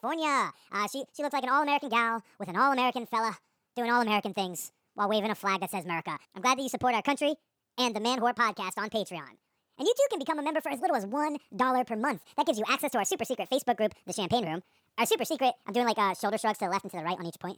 Uh, she she looks like an all-American gal with an all-American fella doing all American things while waving a flag that says America. I'm glad that you support our country and the Man Whore Podcast on Patreon. And you too can become a member for as little as one dollar per month. That gives you access to our super secret Facebook group, The Champagne Room. Our super secret, I'm doing like uh, shoulder shrugs to the left and to the right on each point.